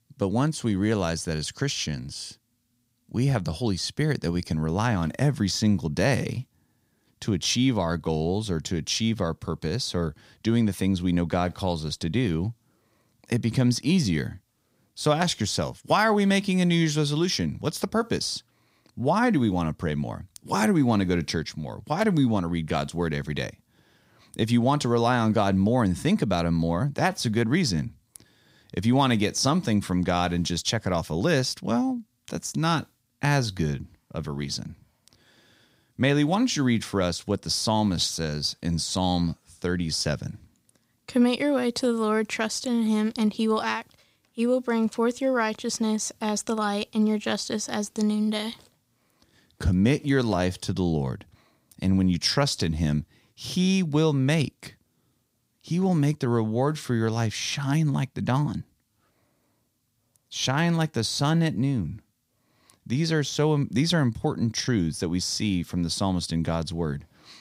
But once we realize that as Christians, we have the Holy Spirit that we can rely on every single day. To achieve our goals or to achieve our purpose or doing the things we know God calls us to do, it becomes easier. So ask yourself, why are we making a New Year's resolution? What's the purpose? Why do we want to pray more? Why do we want to go to church more? Why do we want to read God's word every day? If you want to rely on God more and think about Him more, that's a good reason. If you want to get something from God and just check it off a list, well, that's not as good of a reason maile why don't you read for us what the psalmist says in psalm thirty seven. commit your way to the lord trust in him and he will act he will bring forth your righteousness as the light and your justice as the noonday commit your life to the lord and when you trust in him he will make he will make the reward for your life shine like the dawn shine like the sun at noon. These are, so, these are important truths that we see from the Psalmist in God's word,